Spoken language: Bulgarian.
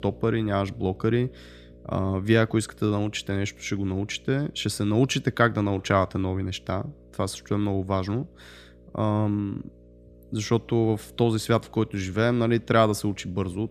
нямаш блокъри. Вие ако искате да научите нещо, ще го научите. Ще се научите как да научавате нови неща, това също е много важно. Защото в този свят, в който живеем, нали, трябва да се учи бързо,